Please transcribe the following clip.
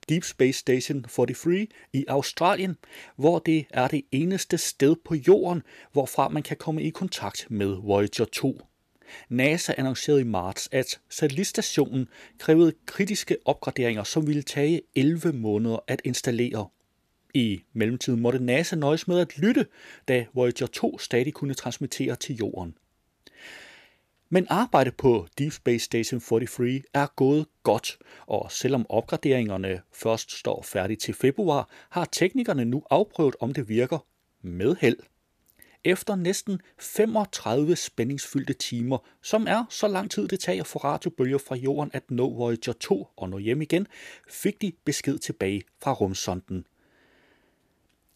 Deep Space Station 43 i Australien, hvor det er det eneste sted på jorden, hvorfra man kan komme i kontakt med Voyager 2. NASA annoncerede i marts, at satellitstationen krævede kritiske opgraderinger, som ville tage 11 måneder at installere. I mellemtiden måtte NASA nøjes med at lytte, da Voyager 2 stadig kunne transmittere til jorden. Men arbejdet på Deep Space Station 43 er gået godt, og selvom opgraderingerne først står færdige til februar, har teknikerne nu afprøvet, om det virker med held. Efter næsten 35 spændingsfyldte timer, som er så lang tid det tager for radiobølger fra jorden at nå Voyager 2 og nå hjem igen, fik de besked tilbage fra rumsonden.